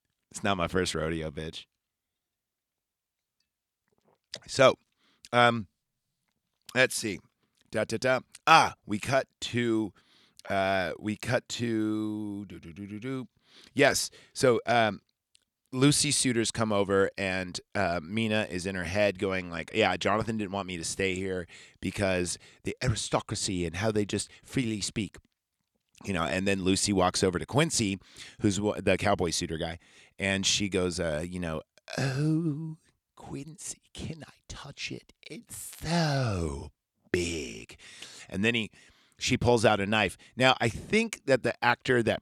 It's not my first rodeo, bitch. So, um, let's see. Da, da, da. Ah, we cut to uh, we cut to. Doo, doo, doo, doo, doo. Yes. So um, Lucy suitors come over, and uh, Mina is in her head going like, "Yeah, Jonathan didn't want me to stay here because the aristocracy and how they just freely speak, you know." And then Lucy walks over to Quincy, who's the cowboy suitor guy, and she goes, uh, "You know, oh." quincy can i touch it it's so big and then he she pulls out a knife now i think that the actor that